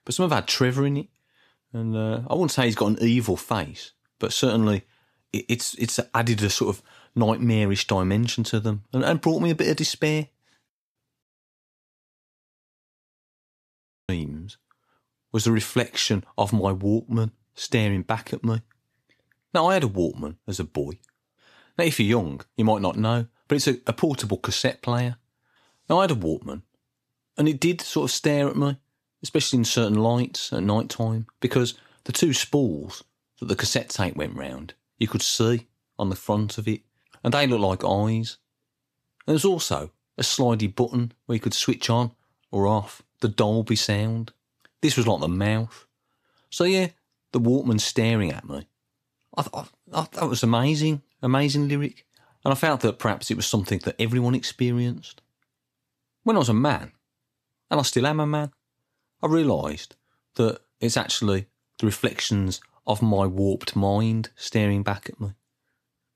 but some of had Trevor in it, and uh, I wouldn't say he's got an evil face, but certainly, it, it's it's added a sort of nightmarish dimension to them and, and brought me a bit of despair. dreams was the reflection of my Walkman staring back at me." Now, I had a Walkman as a boy. Now, if you're young, you might not know, but it's a, a portable cassette player. Now, I had a Walkman. And it did sort of stare at me, especially in certain lights at night time, because the two spools that the cassette tape went round, you could see on the front of it, and they looked like eyes. And there's also a slidey button where you could switch on or off the Dolby sound. This was like the mouth. So yeah, the Walkman staring at me. I thought th- it was amazing, amazing lyric, and I felt that perhaps it was something that everyone experienced when I was a man. And I still am a man. I realized that it's actually the reflections of my warped mind staring back at me,